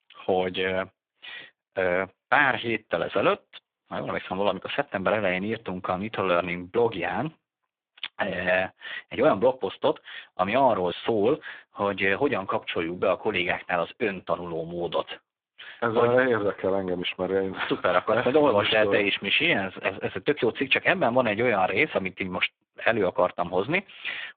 hogy pár héttel ezelőtt, nagyon jól emlékszem, valamikor szeptember elején írtunk a Nitro Learning blogján egy olyan blogposztot, ami arról szól, hogy hogyan kapcsoljuk be a kollégáknál az öntanuló módot. Ez hogy... érdekel engem is, Szuper, akkor ezt majd majd, olvasd el te is, Misi, ez, egy tök jó cikk, csak ebben van egy olyan rész, amit így most elő akartam hozni,